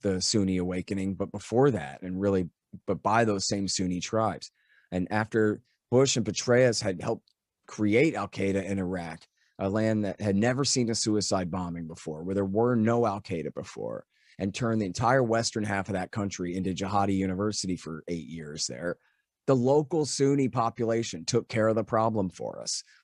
the Sunni awakening, but before that, and really, but by those same Sunni tribes. And after Bush and Petraeus had helped create Al-Qaeda in Iraq, a land that had never seen a suicide bombing before, where there were no Al-Qaeda before, and turn the entire western half of that country into jihadi university for eight years. There, the local Sunni population took care of the problem for us,